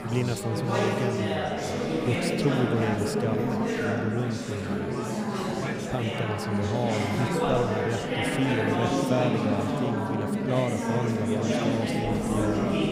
Det blir nästan som en egen gudstro i vår egen skalle när man går runt med de här tankarna som vi har och hitta de här rätt och fel och rättfärdiga och allting och vilja förklara för andra vad de ska och ska inte göra. Och